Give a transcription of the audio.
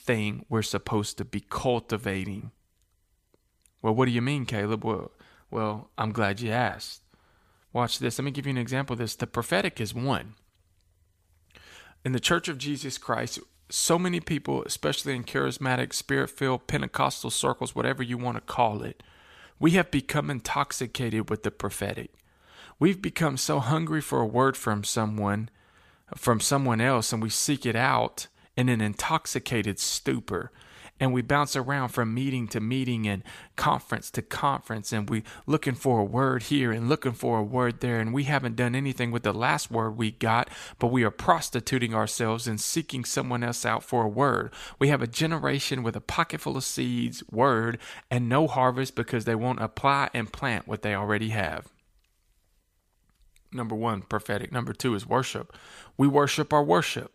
thing we're supposed to be cultivating. Well, what do you mean Caleb? Well, well, I'm glad you asked. Watch this. Let me give you an example of this. The prophetic is one. In the Church of Jesus Christ, so many people, especially in charismatic, spirit-filled, pentecostal circles, whatever you want to call it, we have become intoxicated with the prophetic. We've become so hungry for a word from someone from someone else and we seek it out in an intoxicated stupor and we bounce around from meeting to meeting and conference to conference and we looking for a word here and looking for a word there and we haven't done anything with the last word we got but we are prostituting ourselves and seeking someone else out for a word we have a generation with a pocket full of seeds word and no harvest because they won't apply and plant what they already have number one prophetic number two is worship we worship our worship